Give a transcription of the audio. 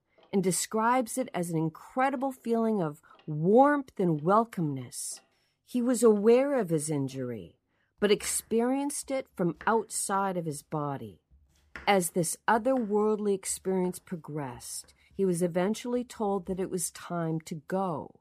And describes it as an incredible feeling of warmth and welcomeness. He was aware of his injury, but experienced it from outside of his body. As this otherworldly experience progressed, he was eventually told that it was time to go.